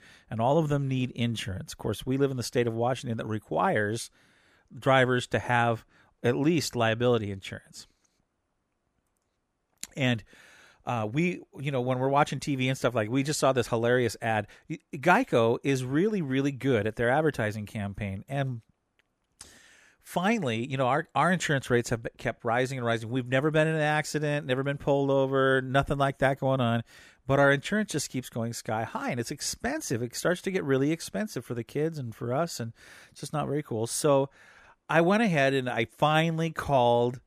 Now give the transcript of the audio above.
and all of them need insurance. Of course, we live in the state of Washington that requires drivers to have at least liability insurance. And uh, we, you know, when we're watching tv and stuff like we just saw this hilarious ad. geico is really, really good at their advertising campaign. and finally, you know, our, our insurance rates have kept rising and rising. we've never been in an accident, never been pulled over, nothing like that going on. but our insurance just keeps going sky high and it's expensive. it starts to get really expensive for the kids and for us. and it's just not very cool. so i went ahead and i finally called